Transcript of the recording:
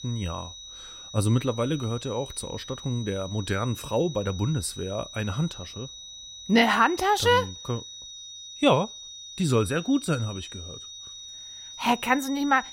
ja. Also mittlerweile gehört ja auch zur Ausstattung der modernen Frau bei der Bundeswehr eine Handtasche. Eine Handtasche? Kann, ja. Die soll sehr gut sein, habe ich gehört. Hä, kannst du nicht mal,